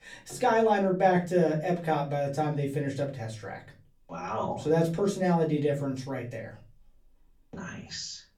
Skyliner back to Epcot by the time they finished up Test Track. Wow. So that's personality difference right there. Nice